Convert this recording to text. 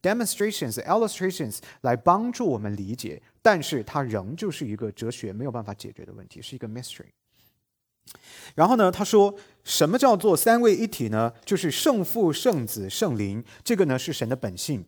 demonstrations、illustrations 来帮助我们理解，但是它仍旧是一个哲学没有办法解决的问题，是一个 mystery。然后呢，他说什么叫做三位一体呢？就是圣父、圣子、圣灵，这个呢是神的本性